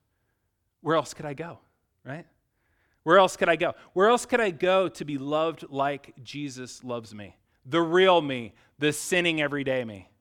Where else could I go? Right? Where else could I go? Where else could I go to be loved like Jesus loves me? The real me, the sinning everyday me.